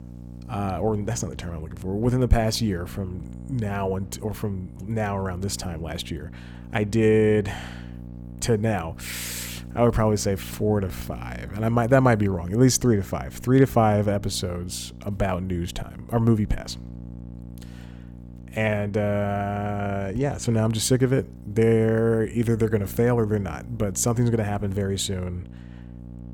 uh, or that's not the term I'm looking for, within the past year from now on t- or from now around this time last year, I did to now, I would probably say four to five. And I might, that might be wrong. At least three to five, three to five episodes about news time or movie pass. And uh, yeah, so now I'm just sick of it. They're either they're gonna fail or they're not, but something's gonna happen very soon.